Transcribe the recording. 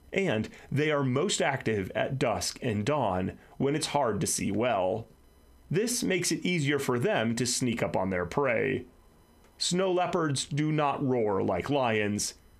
And they are most active at dusk and dawn when it's hard to see well. This makes it easier for them to sneak up on their prey. Snow leopards do not roar like lions.